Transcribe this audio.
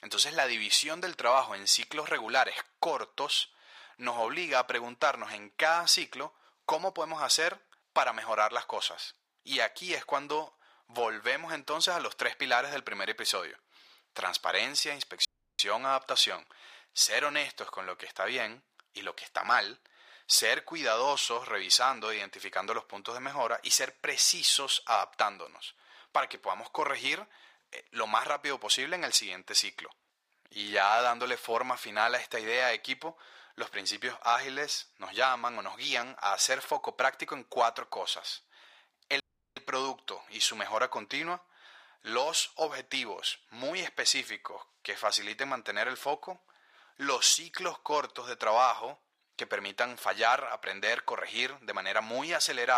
entonces la división del trabajo en ciclos regulares cortos nos obliga a preguntarnos en cada ciclo ¿Cómo podemos hacer para mejorar las cosas? Y aquí es cuando volvemos entonces a los tres pilares del primer episodio. Transparencia, inspección, adaptación. Ser honestos con lo que está bien y lo que está mal. Ser cuidadosos revisando, identificando los puntos de mejora y ser precisos adaptándonos para que podamos corregir lo más rápido posible en el siguiente ciclo. Y ya dándole forma final a esta idea de equipo. Los principios ágiles nos llaman o nos guían a hacer foco práctico en cuatro cosas. El producto y su mejora continua, los objetivos muy específicos que faciliten mantener el foco, los ciclos cortos de trabajo que permitan fallar, aprender, corregir de manera muy